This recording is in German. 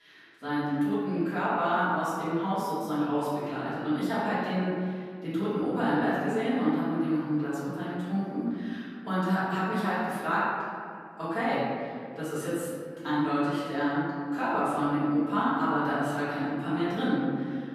seinen toten Körper aus dem Haus sozusagen raus begleitet. Und ich habe halt den, den toten Opa im Bett gesehen und habe mit dem noch ein Glas Rotwein getrunken und habe mich halt gefragt, okay, das ist jetzt eindeutig der Körper von dem Opa, aber da ist halt kein Opa mehr drin.